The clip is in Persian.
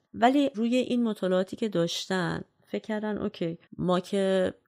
ولی روی این مطالعاتی که داشتن فکر کردن اوکی ما که